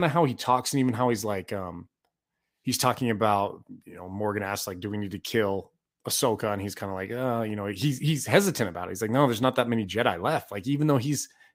of how he talks and even how he's like um he's talking about you know Morgan asks like, do we need to kill?" ahsoka and he's kind of like uh you know he's he's hesitant about it he's like no there's not that many jedi left like even though he's